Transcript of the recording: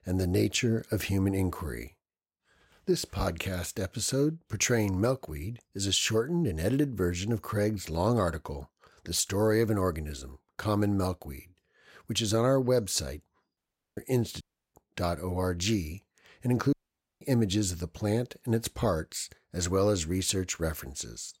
and the nature of human inquiry. This podcast episode, Portraying Milkweed, is a shortened and edited version of Craig's long article, The Story of an Organism, Common Milkweed, which is on our website, natureinstitute.org, and includes images of the plant and its parts, as well as research references.